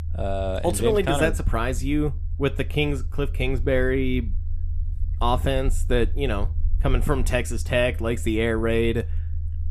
Uh, Ultimately, Connor, does that surprise you with the Kings Cliff Kingsbury offense? That you know, coming from Texas Tech, likes the air raid.